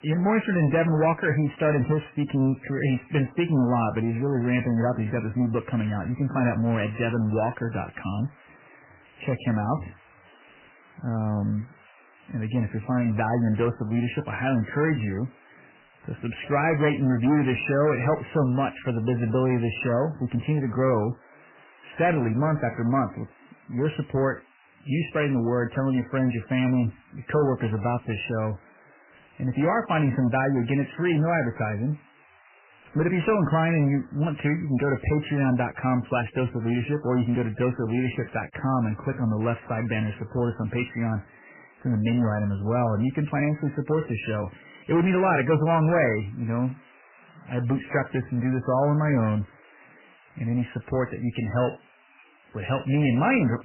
you're more interested in devin walker, he's starting his speaking career. he's been speaking a lot, but he's really ramping it up. he's got this new book coming out. you can find out more at devinwalker.com. check him out. Um, and again, if you're finding value and dose of leadership, i highly encourage you to subscribe, rate, and review to this show. it helps so much for the visibility of this show. we continue to grow steadily month after month with your support. you spreading the word, telling your friends, your family, your coworkers about this show. And if you are finding some value, again, it's free, no advertising. But if you're so inclined and you want to, you can go to patreon.com slash dose of leadership, or you can go to doseofleadership.com and click on the left side banner, support us on Patreon. It's in the menu item as well. And you can financially support the show. It would mean a lot, it goes a long way. You know, I bootstrap this and do this all on my own. And any support that you can help would help me in my